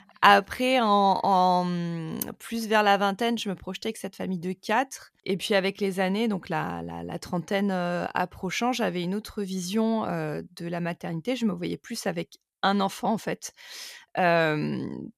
Après, en, en plus vers la vingtaine, je me projetais avec cette famille de quatre. Et puis avec les années, donc la, la, la trentaine approchant, j'avais une autre vision de la maternité. Je me voyais plus avec. Un enfant en fait, euh,